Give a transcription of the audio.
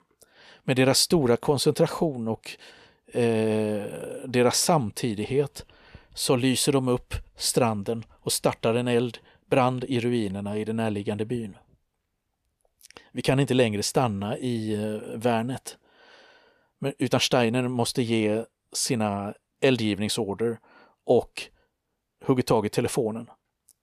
Med deras stora koncentration och eh, deras samtidighet så lyser de upp stranden och startar en eld Brand i ruinerna i den närliggande byn. Vi kan inte längre stanna i värnet. Utan Steiner måste ge sina eldgivningsorder och hugga tag i telefonen.